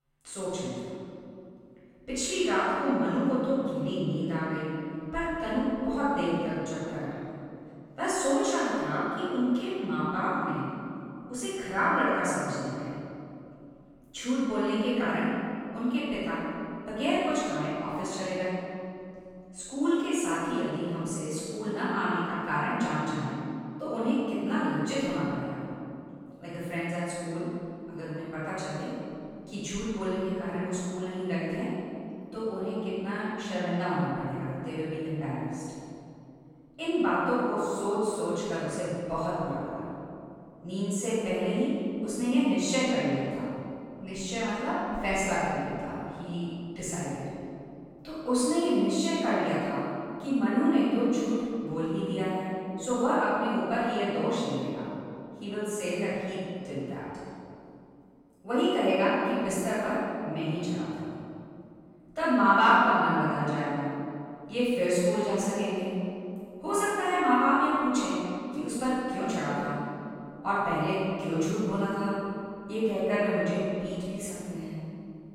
सोच में था पिछली रात को मनु को तो गहरी नींद आ गई पर तनु बहुत देर तक जगता रहा बस सोच रहा था कि उनके माँ बाप ने उसे खराब लड़का समझ लिया है झूठ बोलने के कारण उनके पिता बगैर कुछ खाए ऑफिस चले गए स्कूल के साथी यदि हमसे स्कूल न आने का कारण जान जाएं, तो उन्हें कितना लज्जित होना पड़ेगा like the friends at school अगर उन्हें पता चले कि झूठ बोलने के कारण वो स्कूल नहीं गए थे तो उन्हें कितना शर्मिंदा होना पड़ेगा दे विल बी एम्बेरस्ड इन बातों को सोच सोच कर उसे बहुत बुरा लगा नींद से पहले ही उसने यह निश्चय कर लिया था निश्चय मतलब फैसला कर लिया था ही डिसाइडेड तो उसने यह निश्चय कर लिया था कि मनु ने तो झूठ बोल ही दिया है सो so वह अपने ऊपर ही यह दोष ले लेगा he will say that he did that वही कहेगा कि बिस्तर पर मैं ही चढ़ा था तब मां बाप का मन बदल जाएगा ये फिर स्कूल जा सकेंगे हो सकता है माँ बाप यह पूछे कि उस पर क्यों चढ़ा था और पहले क्यों झूठ बोला था ये कहकर वे मुझे पीट भी सकते हैं